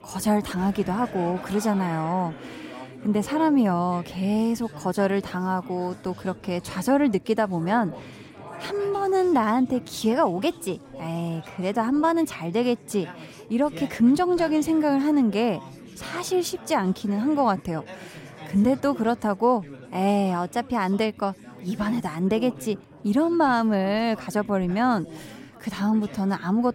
거절 당하기도 하고 그러잖아요. 근데 사람이요. 계속 거절을 당하고 또 그렇게 좌절을 느끼다 보면 한 번은 나한테 기회가 오겠지. 에이, 그래도 한 번은 잘 되겠지. 이렇게 긍정적인 생각을 하는 게 사실 쉽지 않기는 한것 같아요. 근데 또 그렇다고, 에이, 어차피 안될 거, 이번에도 안 되겠지. 이런 마음을 가져버리면, 그 다음부터는